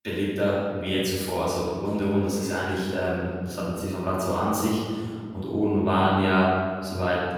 beliebter wie je zuvor. Also runde Uhren, das ist ja eigentlich, das hat ein Ziffernblatt so an sich. Und Uhren waren ja, soweit